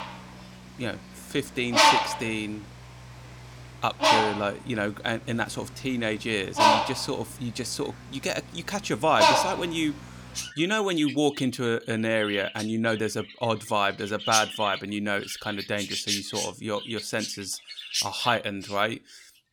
you know, 15, 16, up to like, you know, in that sort of teenage years, and you just sort of, you just sort of, you get, a, you catch a vibe. It's like when you. You know when you walk into a, an area and you know there's a odd vibe, there's a bad vibe, and you know it's kind of dangerous. So you sort of your your senses are heightened, right?